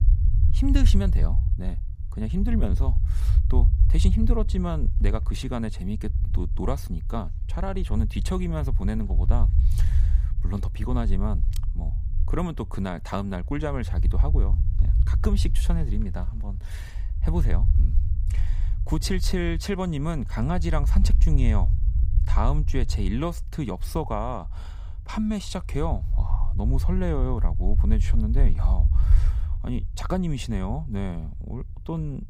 힘드시면 돼요 네 그냥 힘들면서 또 대신 힘들었지만 내가 그 시간에 재미있게 놀았으니까 차라리 저는 뒤척이면서 보내는 것보다 물론 더 피곤하지만 뭐 그러면 또 그날 다음날 꿀잠을 자기도 하고요 네. 가끔씩 추천해 드립니다 한번 해보세요. 음. 9777번님은 강아지랑 산책 중이에요. 다음 주에 제 일러스트 엽서가 판매 시작해요. 와, 너무 설레어요. 라고 보내주셨는데, 야 아니, 작가님이시네요. 네. 어떤,